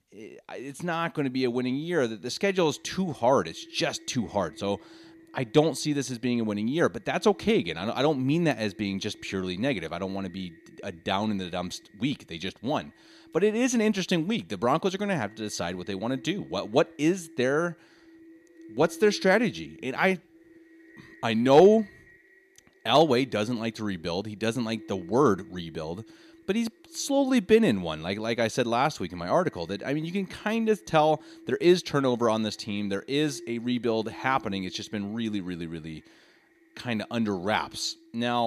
it's not going to be a winning year. The schedule is too hard. It's just too hard. So I don't see this as being a winning year. But that's okay. Again, I don't mean that as being just purely negative. I don't want to be a down in the dumps week. They just won, but it is an interesting week. The Broncos are going to have to decide what they want to do. What what is their what's their strategy? And I I know Elway doesn't like to rebuild. He doesn't like the word rebuild. But he's slowly been in one, like like I said last week in my article. That I mean, you can kind of tell there is turnover on this team. There is a rebuild happening. It's just been really, really, really kind of under wraps. Now,